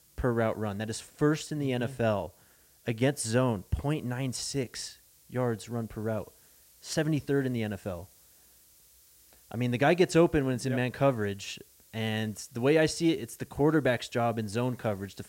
per route run. That is first in the mm-hmm. NFL against zone, 0.96 yards run per route, 73rd in the NFL. I mean, the guy gets open when it's in yep. man coverage. And the way I see it, it's the quarterback's job in zone coverage to